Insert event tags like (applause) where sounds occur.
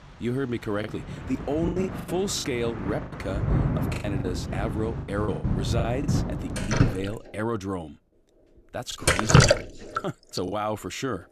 You heard me correctly. The only full-scale replica of Canada's Avro Aero resides at the Edenvale Aerodrome. That's crazy. (laughs) it's a wow for sure.